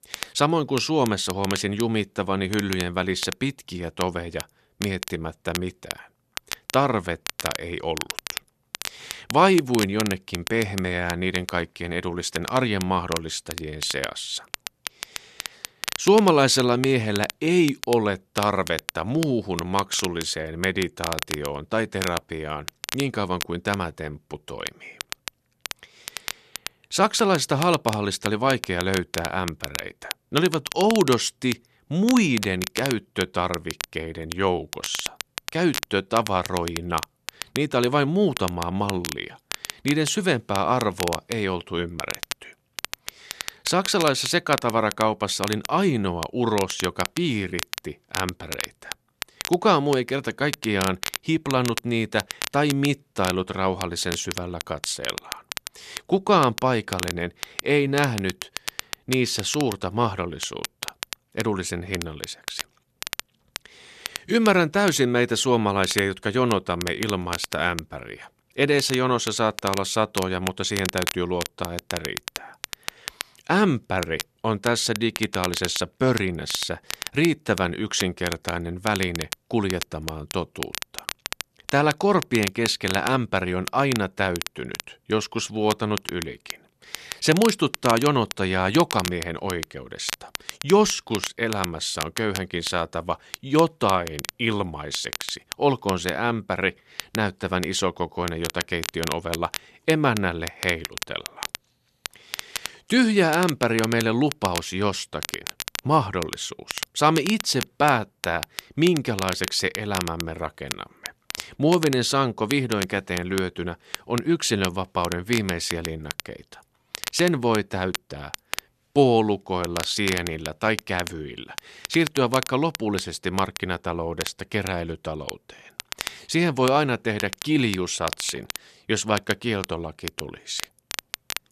Samoin kuin Suomessa huomasin jumittavani hyllyjen välissä pitkiä toveja miettimättä mitään. Tarvetta ei ollut. Vaivuin jonnekin pehmeää niiden kaikkien edullisten arjen mahdollistajien seassa. Suomalaisella miehellä ei ole tarvetta muuhun maksulliseen meditaatioon tai terapiaan niin kauan kuin tämä temppu toimii. Saksalaisesta halpahallista oli vaikea löytää ämpäreitä. Ne olivat oudosti muiden käyttötarvikkeiden joukossa, käyttötavaroina. Niitä oli vain muutamaa mallia. Niiden syvempää arvoa ei oltu ymmärretty. Saksalaisessa sekatavarakaupassa olin ainoa uros, joka piiritti ämpäreitä. Kukaan muu ei kerta kaikkiaan hiplannut niitä tai mittailut rauhallisen syvällä katseellaan. Kukaan paikallinen ei nähnyt Niissä suurta mahdollisuutta edullisen hinnalliseksi. Ymmärrän täysin meitä suomalaisia, jotka jonotamme ilmaista ämpäriä. Edessä jonossa saattaa olla satoja, mutta siihen täytyy luottaa, että riittää. Ämpäri on tässä digitaalisessa pörinässä riittävän yksinkertainen väline kuljettamaan totuutta. Täällä korpien keskellä ämpäri on aina täyttynyt, joskus vuotanut ylikin. Se muistuttaa jonottajaa joka miehen oikeudesta. Joskus elämässä on köyhänkin saatava jotain ilmaiseksi. Olkoon se ämpäri, näyttävän isokokoinen, jota keittiön ovella emännälle heilutella. Tyhjä ämpäri on meille lupaus jostakin. Mahdollisuus. Saamme itse päättää, minkälaiseksi se elämämme rakennamme. Muovinen sanko vihdoin käteen lyötynä on yksilön vapauden viimeisiä linnakkeita. Sen voi täyttää polukoilla, sienillä tai kävyillä, siirtyä vaikka lopullisesti markkinataloudesta keräilytalouteen. Siihen voi aina tehdä kiljusatsin, jos vaikka kieltolaki tulisi.